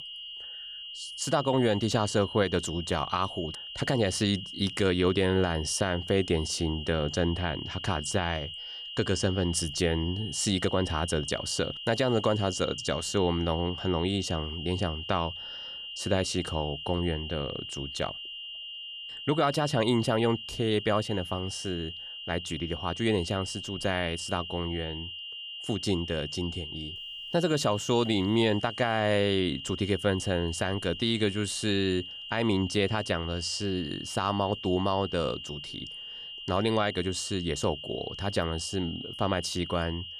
。四大公园地下社会的主角阿虎，他看起来是一一个有点懒散、非典型的侦探。他卡在各个身份之间，是一个观察者的角色。那这样的观察者的角色，我们能很容易想联想到赤代溪口公园的主角。如果要加强印象，用贴标签的方式来举例的话，就有点像是住在四大公园附近的金田一。那这个小说里面大概主题可以分成三个，第一个就是《哀民街》，它讲的是杀猫、毒猫的主题；然后另外一个就是《野兽国》，它讲的是贩卖器官